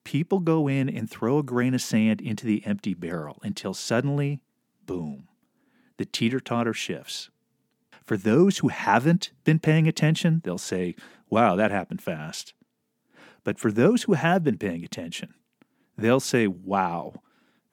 people go in and throw a grain of sand into the empty barrel until suddenly, boom, the teeter totter shifts. For those who haven't been paying attention, they'll say, wow, that happened fast. But for those who have been paying attention, they'll say, wow,